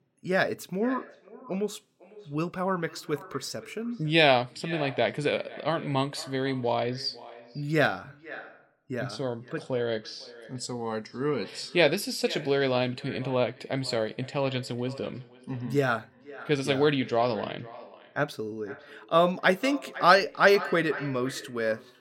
yeah it's more almost Willpower mixed with perception? Yeah, something like that. Because uh, aren't monks very wise? Yeah, yeah. And so are but, clerics. And so are druids. Yeah, this is such a blurry line between intellect. I'm sorry, intelligence and wisdom. Mm-hmm. Yeah, because it's like, yeah. where do you draw the line? Absolutely. Um, I think I I equate it most with,